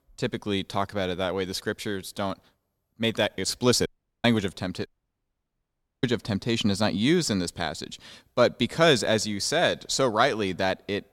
typically talk about it that way. The scriptures don't make that explicit. language of temptation, language of temptation is not used in this passage. But because, as you said so rightly, that it.